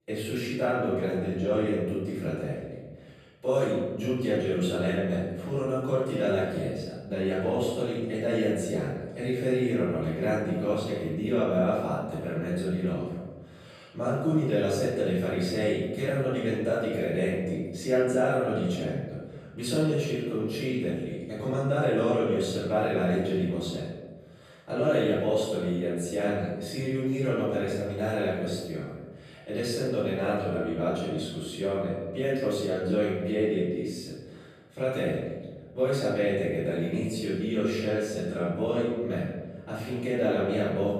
e suscitando grande gioia in tutti i fratelli. Poi, giunti a Gerusalemme, furono accolti dalla Chiesa, dagli Apostoli e dagli Anziani e riferirono le grandi cose che Dio aveva fatte per mezzo di loro. Ma alcuni della setta dei Farisei, che erano diventati credenti, si alzarono dicendo: Bisogna circonciderli e comandare loro di osservare la legge di Mosè. Allora gli apostoli e gli anziani si riunirono per esaminare la questione. Ed essendone nata una vivace discussione, Pietro si alzò in piedi e disse: Fratelli, voi sapete che dall'inizio Dio scelse tra voi me. Affinché dalla mia